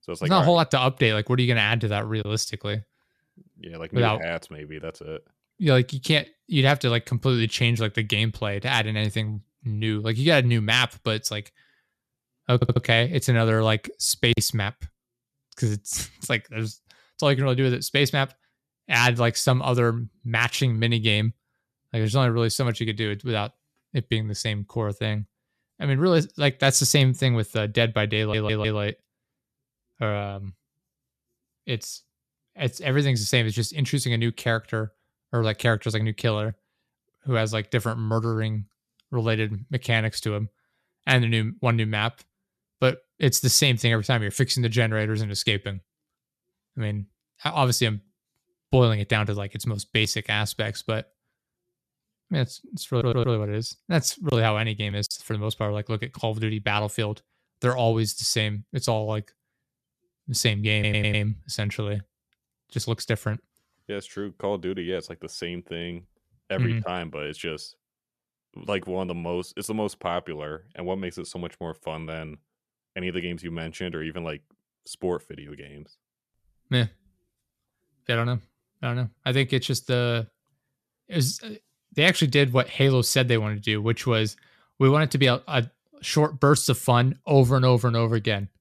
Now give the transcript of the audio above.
So it's like, not a whole right. lot to update. Like, what are you going to add to that realistically? Yeah, like without, new hats maybe. That's it. Yeah, like you can't, you'd have to like completely change like the gameplay to add in anything new. Like you got a new map, but it's like, okay, it's another like space map because it's it's like there's, it's all you can really do with it. Space map, add like some other matching minigame. Like there's only really so much you could do without it being the same core thing. I mean, really, like that's the same thing with uh, Dead by Daylight. Or, um, it's it's everything's the same. It's just introducing a new character or like characters like a new killer who has like different murdering related mechanics to him and the new one new map. But it's the same thing every time. You're fixing the generators and escaping. I mean, obviously, I'm boiling it down to like its most basic aspects, but. That's I mean, it's really what it is. That's really how any game is for the most part. Like look at Call of Duty Battlefield, they're always the same. It's all like the same game, essentially. It just looks different. Yeah, it's true. Call of Duty, yeah, it's like the same thing every mm-hmm. time, but it's just like one of the most it's the most popular. And what makes it so much more fun than any of the games you mentioned or even like sport video games. Yeah. I don't know. I don't know. I think it's just the uh, it's they actually did what Halo said they wanted to do, which was we want it to be a, a short bursts of fun over and over and over again.